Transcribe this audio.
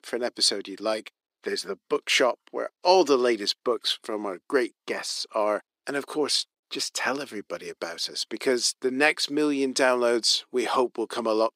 for an episode you'd like. There's the bookshop where all the latest books from our great guests are. And of course, just tell everybody about us because the next million downloads we hope will come a lot